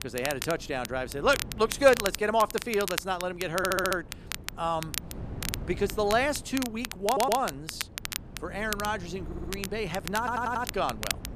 they had a touchdown drive said look looks good let's get him off the field let's not let him get hurt um, because the last two week ones for aaron rodgers in green bay have not gone well